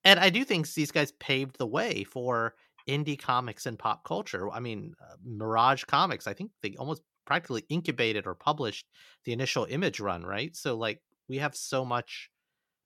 and I do think these guys paved the way for indie comics and pop culture. I mean, uh, Mirage comics, I think they almost practically incubated or published the initial image run, right? So like we have so much